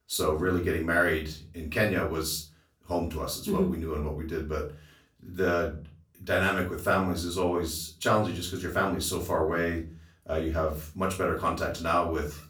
so really getting married in kenya was home to us. it's mm-hmm. what we knew and what we did. but the dynamic with families is always challenging just because your family is so far away. Uh, you have much better contact now with,